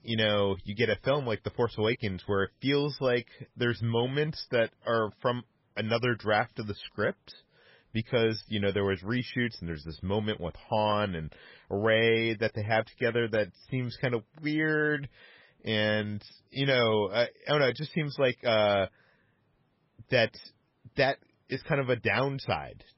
you know you get a film like the force awakens where it feels like there's moments that are from another draft of the script because you know there was reshoots and there's this moment with han and ray that they have together that seems kind of weird and you know i don't know it just seems like uh that that is kind of a downside